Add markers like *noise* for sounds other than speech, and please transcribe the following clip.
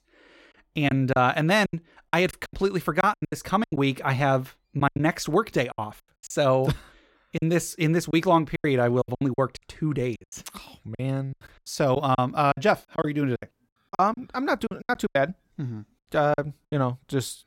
And uh and then I had completely forgotten this coming week I have my next work day off. So *laughs* in this in this week long period, I will have only worked two days. Oh man. So um uh Jeff, how are you doing today? Um I'm not doing not too bad. Mm-hmm. Uh, you know, just